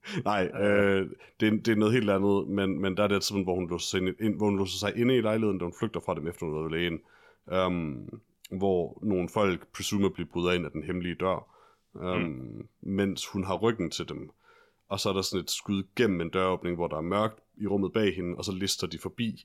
Nej, okay. øh, det, er, det er noget helt andet, men, men der er det simpelthen, hvor hun låser sig inde ind i lejligheden, da hun flygter fra dem efter, noget. hun ved lægen, øhm, Hvor nogle folk presumably bryder ind af den hemmelige dør, øhm, mm. mens hun har ryggen til dem. Og så er der sådan et skud gennem en døråbning, hvor der er mørkt i rummet bag hende, og så lister de forbi.